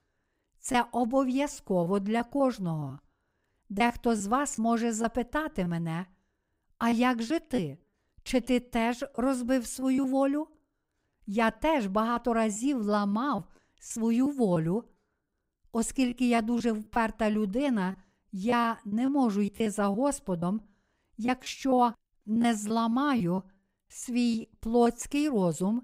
Це обов'язково для кожного. Дехто з вас може запитати мене, а як же ти, чи ти теж розбив свою волю? Я теж багато разів ламав свою волю, оскільки я дуже вперта людина, я не можу йти за Господом, якщо не зламаю свій плотський розум